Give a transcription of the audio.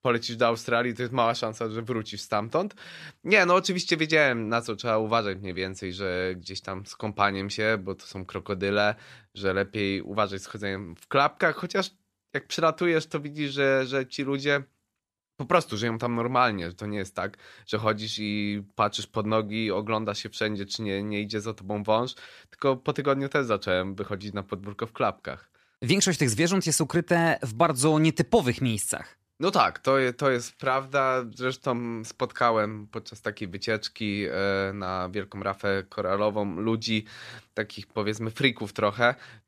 polecisz do Australii, to jest mała szansa, że wrócisz stamtąd. Nie, no oczywiście wiedziałem, na co trzeba uważać mniej więcej, że gdzieś tam skąpaniem się, bo to są krokodyle, że lepiej uważać schodzeniem w klapkach, chociaż jak przylatujesz, to widzisz, że, że ci ludzie po prostu żyją tam normalnie, że to nie jest tak, że chodzisz i patrzysz pod nogi, ogląda się wszędzie, czy nie, nie idzie za tobą wąż. Tylko po tygodniu też zacząłem wychodzić na podwórko w klapkach. Większość tych zwierząt jest ukryte w bardzo nietypowych miejscach. No tak, to, to jest prawda. Zresztą spotkałem podczas takiej wycieczki na Wielką Rafę Koralową ludzi. Takich powiedzmy, frików trochę,